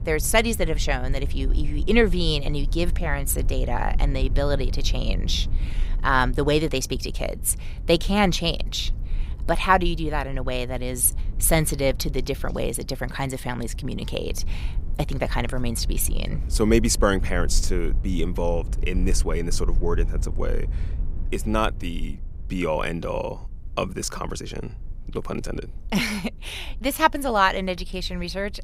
There's studies that have shown that if you if you intervene and you give parents the data and the ability to change um, the way that they speak to kids, they can change. But how do you do that in a way that is sensitive to the different ways that different kinds of families communicate? I think that kind of remains to be seen. So maybe spurring parents to be involved in this way, in this sort of word-intensive way, is not the be-all, end-all of this conversation. No pun intended. this happens a lot in education research